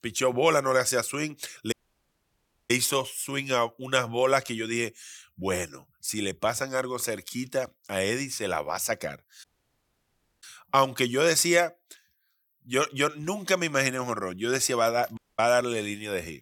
pichó bola, no le hacía swing, le hizo swing a unas bolas que yo dije, bueno, si le pasan algo cerquita a Eddie se la va a sacar. Aunque yo decía, yo, yo nunca me imaginé un horror, yo decía, va a, da, va a darle línea de G.